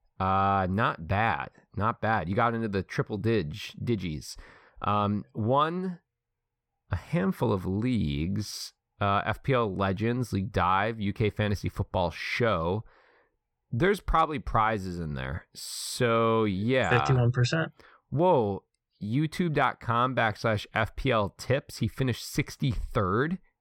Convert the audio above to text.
Uh, not bad. Not bad. You got into the triple dig- digis. Um, won a handful of leagues. Uh, FPL Legends, League Dive, UK Fantasy Football Show. There's probably prizes in there. So, yeah. 51%. Whoa. YouTube.com backslash FPL tips. He finished 63rd